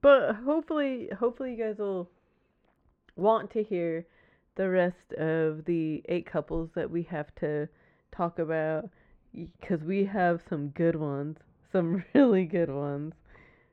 but hopefully hopefully you guys will want to hear the rest of the eight couples that we have to talk about because we have some good ones some really good ones